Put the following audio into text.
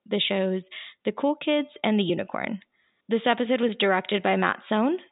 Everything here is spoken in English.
the shows The Cool Kids and The Unicorn. This episode was directed by Matt Sohn,